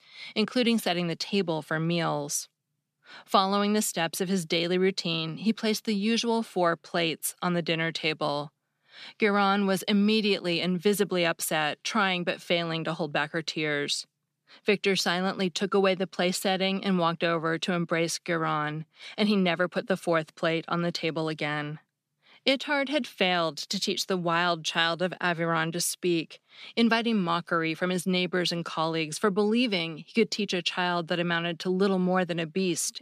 including setting the table for meals following the steps of his daily routine he placed the usual four plates on the dinner table garon was immediately and visibly upset trying but failing to hold back her tears. Victor silently took away the play setting and walked over to embrace Giron, and he never put the fourth plate on the table again. Itard had failed to teach the wild child of Aviron to speak, inviting mockery from his neighbors and colleagues for believing he could teach a child that amounted to little more than a beast